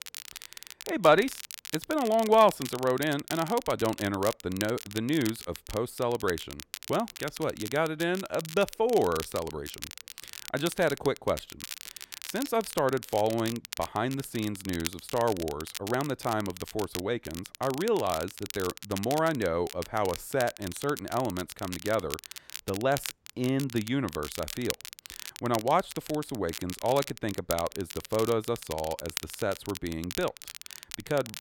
Hey, buddies. It's been a long while since I wrote in, and I hope I don't interrupt the, no- the news of post celebration. Well, guess what? You got it in a before celebration. I just had a quick question. Since I've started following behind the scenes news of Star Wars around the time of The Force Awakens, I realized that there, the more I know of how a set and certain elements come together, the less in the universe I feel. When I watched The Force Awakens, all I could think about is the photos I saw as the sets were being built. Because,